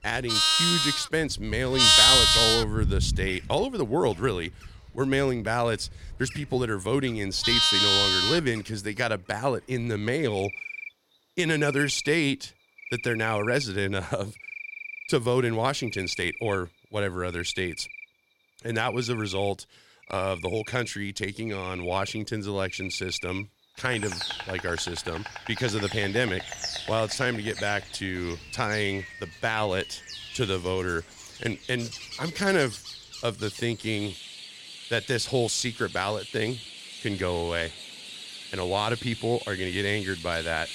adding huge expense, mailing ballots all over the state, all over the world, really. We're mailing ballots. There's people that are voting in states they no longer live in because they got a ballot in the mail in another state that they're now a resident of. To vote in Washington state or whatever other states. And that was a result of the whole country taking on Washington's election system, kind of like our system, because of the pandemic. While well, it's time to get back to tying the ballot to the voter. And, and I'm kind of of the thinking that this whole secret ballot thing can go away. And a lot of people are going to get angered by that.